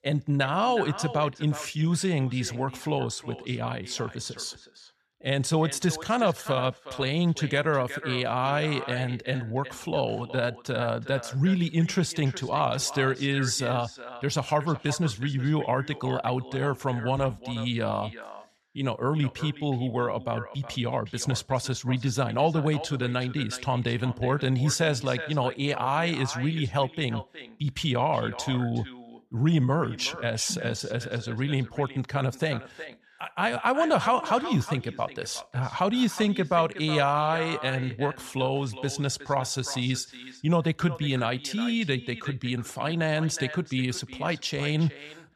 and now it's about infusing these workflows with AI services, and so it's this kind of uh, playing together of AI and and workflow that uh, that's really interesting to us. There is uh, there's a Harvard Business Review article out there from one of the uh, you know, early people who were about BPR, business process redesign, all the way to the nineties, Tom Davenport. And he says, like, you know, AI is really helping BPR to reemerge as mm-hmm. as, as as a really important kind of thing. I, I wonder how, how do you think about this? How do you think about AI and workflows, business processes? You know, they could be in IT, they, they could be in finance, they could be a supply chain.